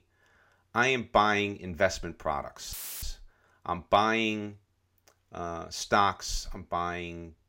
I am buying investment products. I'm buying. Uh, stocks i'm buying